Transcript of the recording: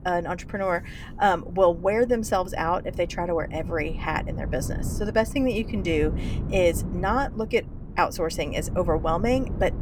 an entrepreneur um, will wear themselves out if they try to wear every hat in their business. So the best thing that you can do is not look at Outsourcing is overwhelming, but